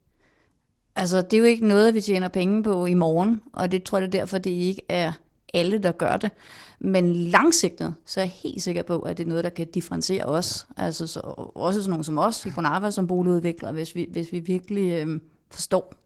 altså det er jo ikke noget vi tjener penge på i morgen og det tror jeg det er derfor det ikke er alle der gør det, men langsigtet så er jeg helt sikker på at det er noget der kan differentiere os ja. altså, så, også sådan nogen som os i Kronarve som boligudviklere hvis vi, hvis vi virkelig øh, forstår